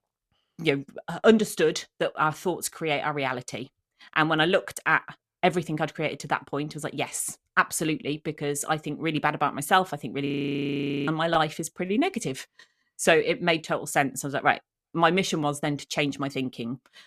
you know, understood that our thoughts create our reality. And when I looked at everything I'd created to that point, I was like, "Yes, absolutely." Because I think really bad about myself, I think really and my life is pretty negative. So it made total sense. I was like, "Right." My mission was then to change my thinking,